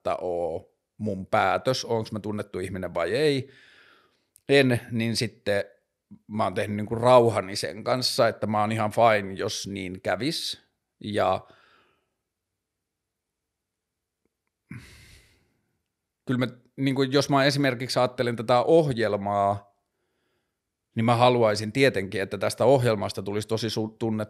ole mun päätös, onko mä tunnettu ihminen vai ei, en, niin sitten mä oon tehnyt niinku rauhani sen kanssa, että mä oon ihan fine, jos niin kävis, ja Kyllä, mä, niin kuin jos mä esimerkiksi ajattelen tätä ohjelmaa, niin mä haluaisin tietenkin, että tästä ohjelmasta tulisi tosi